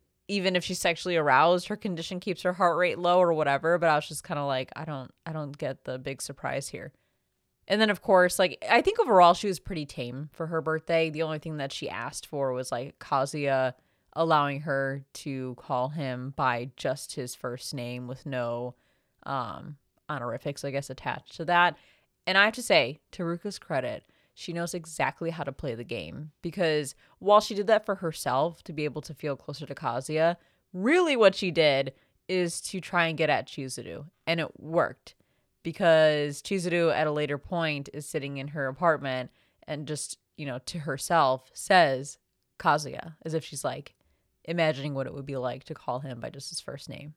even if she's sexually aroused, her condition keeps her heart rate low or whatever. But I was just kind of like, I don't I don't get the big surprise here. And then of course, like, I think overall she was pretty tame for her birthday. The only thing that she asked for was like Kazuya allowing her to call him by just his first name with no um honorifics, I guess, attached to that. And I have to say, to Ruka's credit, she knows exactly how to play the game. Because while she did that for herself to be able to feel closer to Kazuya, really what she did is to try and get at Chizuru. And it worked. Because Chizuru, at a later point, is sitting in her apartment and just, you know, to herself says Kazuya, as if she's like imagining what it would be like to call him by just his first name.